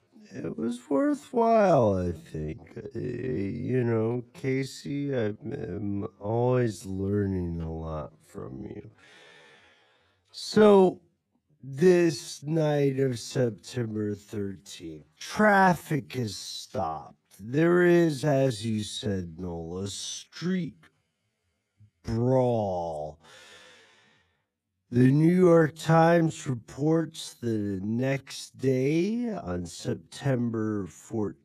It was worthwhile, I think. You know, Casey, I'm always learning a lot from you. So this night of September 13th, traffic is stopped. There is, as you said, Nola, street brawl. The New York Times reports that the next day on September